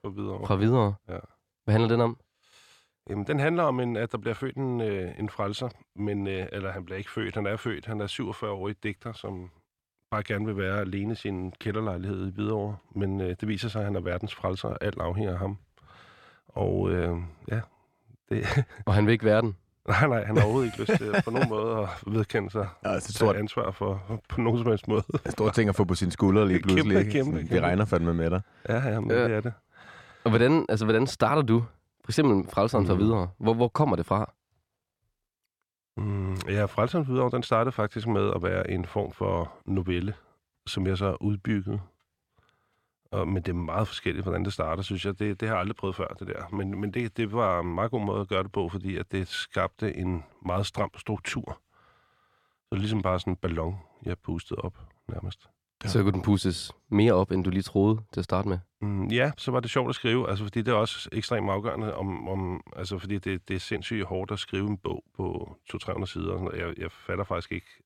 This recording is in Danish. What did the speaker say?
ja. fra videre. Fra videre. Ja. Hvad handler den om? Jamen, den handler om, en, at der bliver født en, en frelser, men, øh, eller han bliver ikke født, han er født. Han er 47-årig digter, som bare gerne vil være alene i sin kælderlejlighed i Hvidovre. Men øh, det viser sig, at han er verdens frelser, alt afhænger af ham. Og øh, ja, det... Og han vil ikke være den? Nej, nej, han har overhovedet ikke lyst øh, på nogen måde at vedkende sig. Ja, et stort... ansvar for, på nogen som helst måde. Det er stort ting at få på sine skuldre lige pludselig. Kæmpe, kæmpe, kæmpe, Det regner fandme med dig. Ja, jamen, ja, det er det. Og hvordan, altså, hvordan starter du for eksempel Frelsen så mm. videre. Hvor, hvor kommer det fra? Mm, ja, fra videre, den startede faktisk med at være en form for novelle, som jeg så udbyggede. Og, men det er meget forskelligt, hvordan det starter, synes jeg. Det, det, har jeg aldrig prøvet før, det der. Men, men det, det var en meget god måde at gøre det på, fordi at det skabte en meget stram struktur. Så det ligesom bare sådan en ballon, jeg pustede op nærmest. Så kunne den pustes mere op, end du lige troede til at starte med? Ja, så var det sjovt at skrive, altså, fordi det er også ekstremt afgørende, om, om altså, fordi det, det, er sindssygt hårdt at skrive en bog på 200-300 sider. Og jeg, jeg fatter faktisk ikke